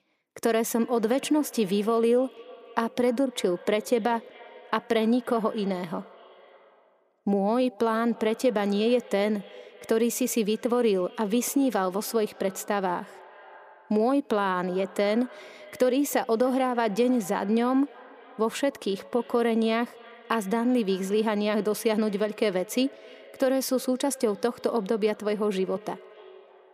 ktoré som od večnosti vyvolil a predurčil pre teba a pre nikoho iného. Môj plán pre teba nie je ten, ktorý si si vytvoril a vysníval vo svojich predstavách. Môj plán je ten, ktorý sa odohráva deň za dňom, vo všetkých pokoreniach a zdanlivých zlyhaniach dosiahnuť veľké veci ktoré sú súčasťou tohto obdobia tvojho života.